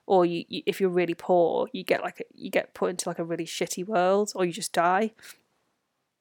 Or you, you if you're really poor, you get like a, you get put into like a really shitty world, or you just die.